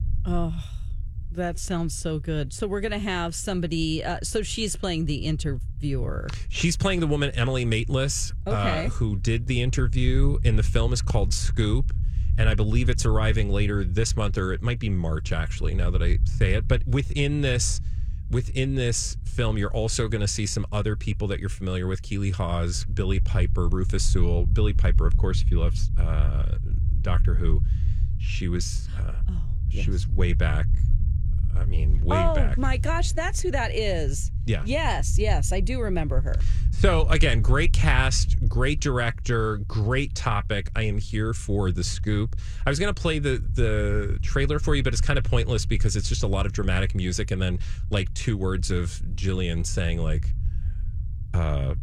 oh that sounds so good so we're going to have somebody uh, so she's playing the interviewer she's playing the woman emily mateless okay. uh, who did the interview in the film is called scoop and i believe it's arriving later this month or it might be march actually now that i say it but within this within this film you're also going to see some other people that you're familiar with keeley hawes billy piper rufus sewell billy piper of course if you love uh, doctor who she was uh, oh, yes. she was way back I mean, way oh, back. Oh my gosh, that's who that is. Yeah. Yes, yes, I do remember her. So again, great cast, great director, great topic. I am here for the scoop. I was going to play the, the trailer for you, but it's kind of pointless because it's just a lot of dramatic music and then like two words of Jillian saying like, "Uh,